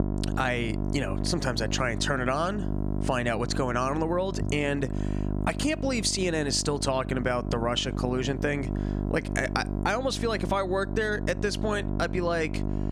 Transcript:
I you know sometimes I try and turn it on, find out what's going on in the world, and I can't believe CNN is still talking about the Russia collusion thing. Like I, I almost feel like if I worked there at this point, I'd be like,